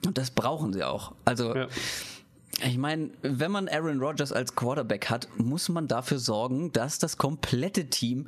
Und das brauchen sie auch. Also, ja. ich meine, wenn man Aaron Rodgers als Quarterback hat, muss man dafür sorgen, dass das komplette Team